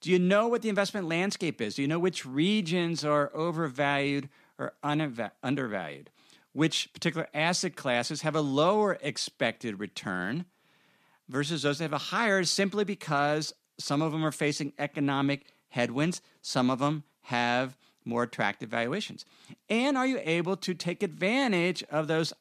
Do you know what the investment landscape is? Do you know which regions are overvalued or uneva- undervalued? Which particular asset classes have a lower expected return versus those that have a higher, simply because some of them are facing economic headwinds, some of them have more attractive valuations? And are you able to take advantage of those